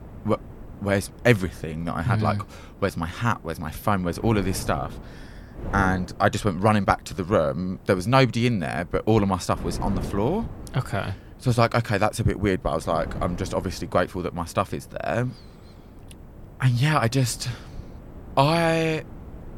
w- where's everything that I had mm. like where's my hat where's my phone where's all of this stuff and I just went running back to the room there was nobody in there but all of my stuff was on the floor okay so I was like, okay, that's a bit weird, but I was like, I'm just obviously grateful that my stuff is there. And yeah, I just I